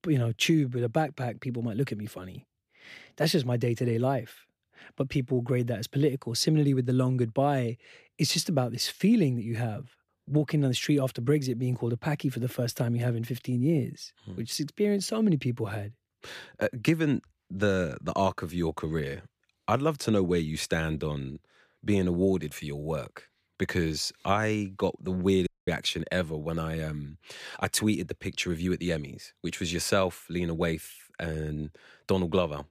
you know tube with a backpack, people might look at me funny. That's just my day to day life, but people grade that as political. Similarly, with the long goodbye, it's just about this feeling that you have walking down the street after brexit being called a paki for the first time you have in 15 years which is experience so many people had uh, given the the arc of your career i'd love to know where you stand on being awarded for your work because i got the weirdest reaction ever when i um I tweeted the picture of you at the emmys which was yourself Lena waif and Donald Glover